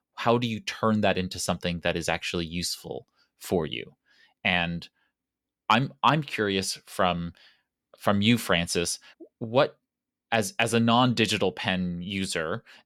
how do you turn that into something that is actually useful for you and i'm i'm curious from from you francis what, as as a non digital pen user,